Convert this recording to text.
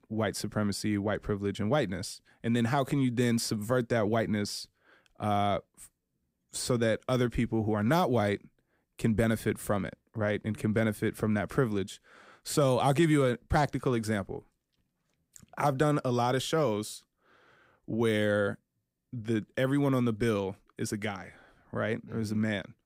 white supremacy, white privilege and whiteness. And then how can you then subvert that whiteness uh so that other people who are not white can benefit from it, right? And can benefit from that privilege. So I'll give you a practical example. I've done a lot of shows where the everyone on the bill is a guy, right? Mm-hmm. Or is a man.